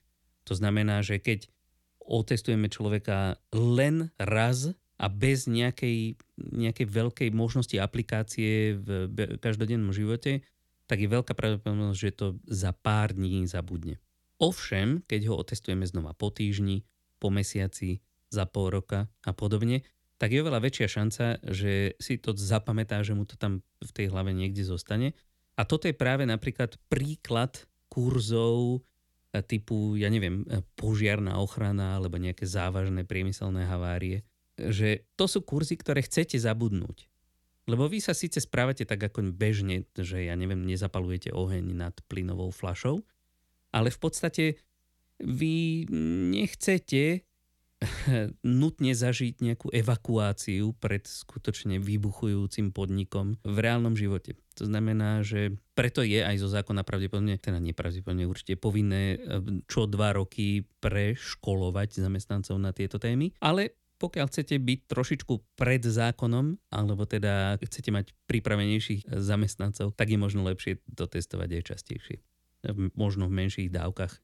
To znamená, že keď otestujeme človeka len raz a bez nejakej, nejakej veľkej možnosti aplikácie v každodennom živote, tak je veľká pravdepodobnosť, že to za pár dní zabudne. Ovšem, keď ho otestujeme znova po týždni, po mesiaci, za pol roka a podobne, tak je oveľa väčšia šanca, že si to zapamätá, že mu to tam v tej hlave niekde zostane. A toto je práve napríklad príklad kurzov typu, ja neviem, požiarná ochrana alebo nejaké závažné priemyselné havárie. Že to sú kurzy, ktoré chcete zabudnúť. Lebo vy sa síce správate tak ako bežne, že ja neviem, nezapalujete oheň nad plynovou fľašou, ale v podstate vy nechcete nutne zažiť nejakú evakuáciu pred skutočne vybuchujúcim podnikom v reálnom živote. To znamená, že preto je aj zo zákona pravdepodobne, teda nepravdepodobne určite povinné čo dva roky preškolovať zamestnancov na tieto témy, ale pokiaľ chcete byť trošičku pred zákonom, alebo teda chcete mať pripravenejších zamestnancov, tak je možno lepšie dotestovať testovať aj častejšie. Možno v menších dávkach